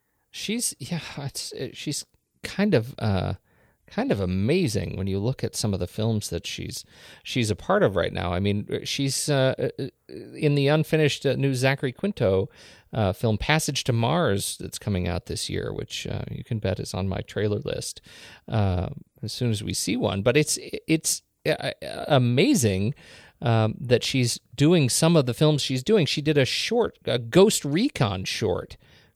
She's, yeah, it's, it, she's kind of. Uh... Kind of amazing when you look at some of the films that she's she's a part of right now. I mean, she's uh, in the unfinished uh, new Zachary Quinto uh, film *Passage to Mars* that's coming out this year, which uh, you can bet is on my trailer list uh, as soon as we see one. But it's it's amazing um, that she's doing some of the films she's doing. She did a short a *Ghost Recon* short